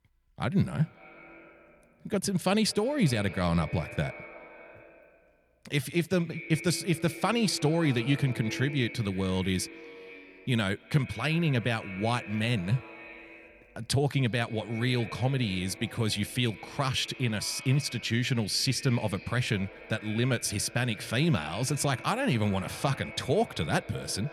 I didn't know. I've got some funny stories out of growing up like that. If if the, if the if the funny story that you can contribute to the world is you know complaining about white men talking about what real comedy is because you feel crushed in a institutional system of oppression that limits Hispanic females it's like I don't even want to fucking talk to that person.